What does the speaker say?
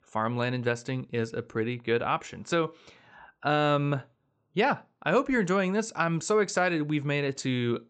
farmland investing is a pretty good option. So, um, yeah, I hope you're enjoying this. I'm so excited we've made it to